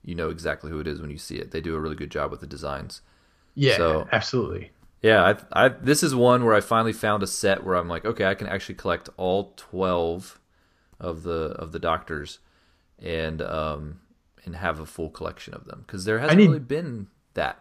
you know exactly who it is when you see it. They do a really good job with the designs. Yeah, so, absolutely. Yeah, I, I this is one where I finally found a set where I'm like, okay, I can actually collect all twelve of the of the doctors, and. Um, and have a full collection of them because there hasn't need... really been that